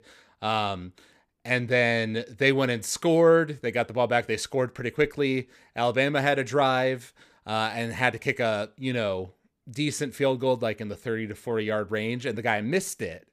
Um, and then they went and scored. They got the ball back. They scored pretty quickly. Alabama had a drive uh, and had to kick a you know decent field goal like in the 30 to 40 yard range, and the guy missed it.